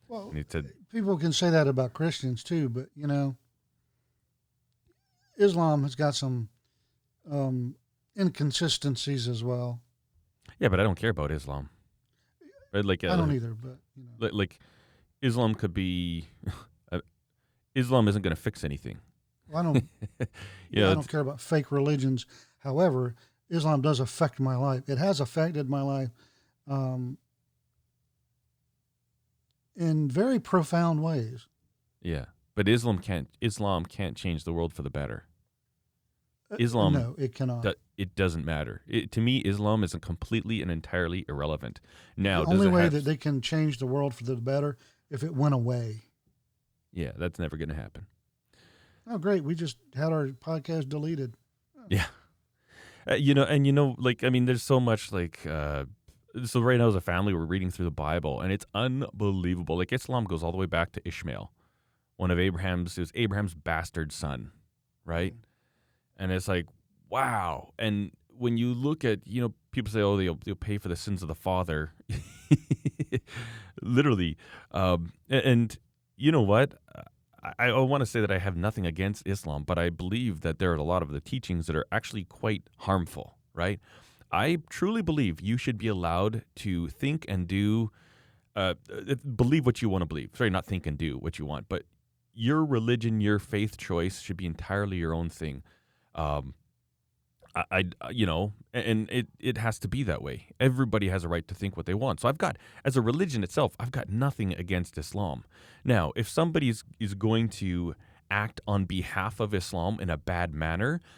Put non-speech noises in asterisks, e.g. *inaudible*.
Well, said, people can say that about Christians too, but you know. Islam has got some um, inconsistencies as well. Yeah, but I don't care about Islam. I, like, I, I don't like, either. But, you know. like, like Islam could be, *laughs* Islam isn't going to fix anything. Well, I don't. *laughs* you know, I don't care about fake religions. However, Islam does affect my life. It has affected my life um, in very profound ways. Yeah, but Islam can't. Islam can't change the world for the better. Islam no, it cannot. It doesn't matter it, to me. Islam is a completely and entirely irrelevant now. The only does it way have, that they can change the world for the better if it went away. Yeah, that's never going to happen. Oh, great! We just had our podcast deleted. Yeah, uh, you know, and you know, like I mean, there's so much like uh, so. Right now, as a family, we're reading through the Bible, and it's unbelievable. Like Islam goes all the way back to Ishmael, one of Abraham's it was Abraham's bastard son, right? Mm-hmm. And it's like, wow. And when you look at, you know, people say, oh, they'll, they'll pay for the sins of the father. *laughs* Literally. Um, and you know what? I, I want to say that I have nothing against Islam, but I believe that there are a lot of the teachings that are actually quite harmful, right? I truly believe you should be allowed to think and do, uh, believe what you want to believe. Sorry, not think and do what you want, but your religion, your faith choice should be entirely your own thing. Um, I, I, you know, and it, it has to be that way. Everybody has a right to think what they want. So I've got, as a religion itself, I've got nothing against Islam. Now, if somebody is going to act on behalf of Islam in a bad manner,